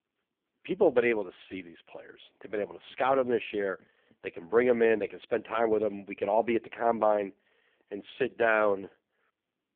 people have been able to see these players they've been able to scout them this year they can bring them in they can spend time with them we can all be at the combine and sit down